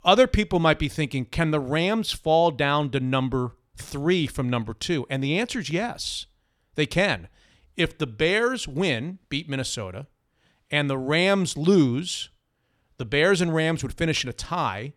other people might be thinking, can the Rams fall down to number three from number two? And the answer is yes, they can. If the Bears win, beat Minnesota, and the Rams lose, the Bears and Rams would finish in a tie.